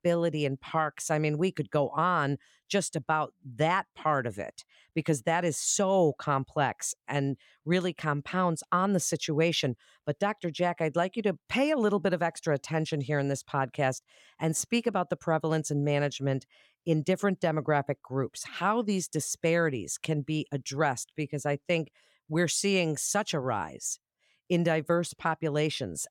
and parks. I mean, we could go on just about that part of it because that is so complex and really compounds on the situation. But Dr. Jack, I'd like you to pay a little bit of extra attention here in this podcast and speak about the prevalence and management in different demographic groups how these disparities can be addressed because i think we're seeing such a rise in diverse populations